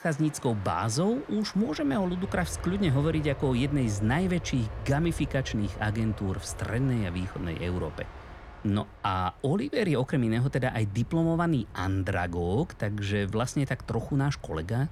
bázou už môžeme o Ludukraft kľudne hovoriť ako o jednej z najväčších gamifikačných agentúr v strednej a východnej Európe. No a Oliver je okrem iného teda aj diplomovaný andragóg, takže vlastne tak trochu náš kolega